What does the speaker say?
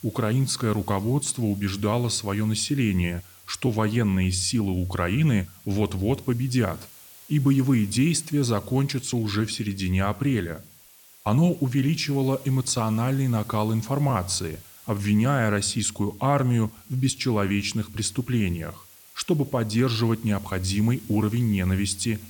Украинское руководство убеждало свое население, что военные силы Украины вот-вот победят, и боевые действия закончатся уже в середине апреля. Оно увеличивало эмоциональный накал информации, обвиняя российскую армию в бесчеловечных преступлениях, чтобы поддерживать необходимый уровень ненависти